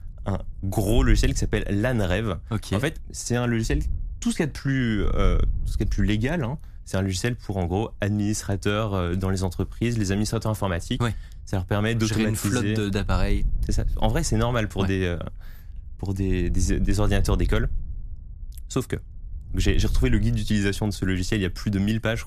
un gros logiciel qui s'appelle LANREV. Okay. En fait, c'est un logiciel, tout ce qu'il y a de plus, euh, tout ce a de plus légal, hein, c'est un logiciel pour, en gros, administrateurs euh, dans les entreprises, les administrateurs informatiques. Oui. Ça leur permet de Gérer une flotte de, d'appareils. C'est ça. En vrai, c'est normal pour, oui. des, pour des, des, des ordinateurs d'école, sauf que... Que j'ai, j'ai retrouvé le guide d'utilisation de ce logiciel il y a plus de 1000 pages,